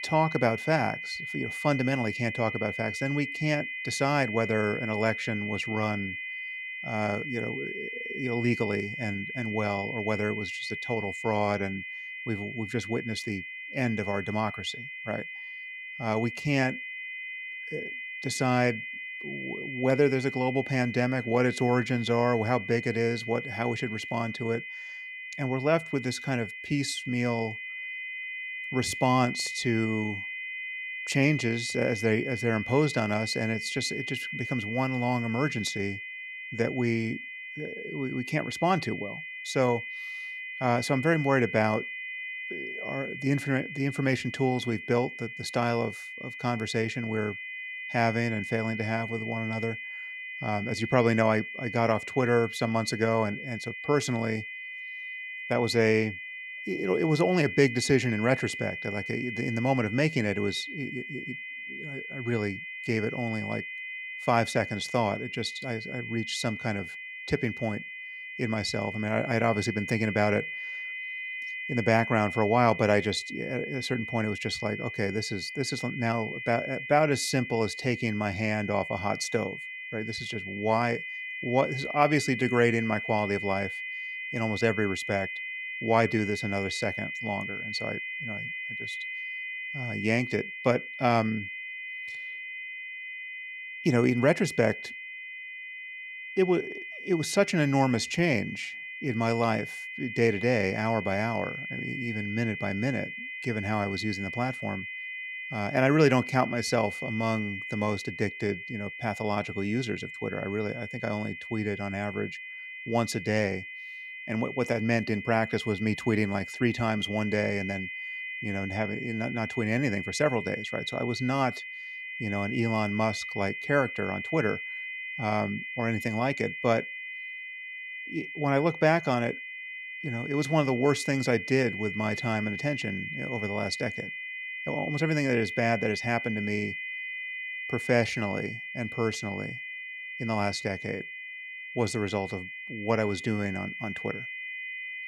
talk about facts, if we, you know, fundamentally can't talk about facts, then we can't decide whether an election was run, uh, you know, illegally you know, and, and well, or whether it was just a total fraud and we've, we've just witnessed the end of our democracy, right? Uh, we can't decide w- whether there's a global pandemic, what its origins are, how big it is, what, how we should respond to it. And we're left with this kind of piecemeal response to changes as they as they're imposed on us and it's just it just becomes one long emergency. That we, we we can't respond to well, so uh, so I'm very worried about our the informa- the information tools we've built, the the style of, of conversation we're having and failing to have with one another. Um, as you probably know, I I got off Twitter some months ago, and, and so personally, that was a it, it was only a big decision in retrospect. Like in the moment of making it, it was it, it, it, you know, I really gave it only like. Five seconds thought. It just, I, I reached some kind of tipping point in myself. I mean, I had obviously been thinking about it in the background for a while, but I just, at a certain point, it was just like, okay, this is, this is now about, about as simple as taking my hand off a hot stove, right? This is just why, what is obviously degrading my quality of life in almost every respect. Why do this another second longer? And so I, you know, I, I just uh, yanked it. But, um, you know, in retrospect, it was it was such an enormous change in my life, day to day, hour by hour, I mean, even minute by minute. Given how I was using the platform, uh, and I really don't count myself among the most addicted, you know, pathological users of Twitter. I really, I think, I only tweeted on average once a day, and what what that meant in practice was me tweeting like three times one day, and then, you know, and having not not tweeting anything for several days, right? So I was not. You know, an Elon Musk-like character on Twitter, um, or anything like it. But when I look back on it, you know, it was one of the worst things I did with my time and attention you know, over the last decade. Almost everything that is bad that has happened to me, professionally and personally, in the last decade, was the result of what I was doing on, on Twitter,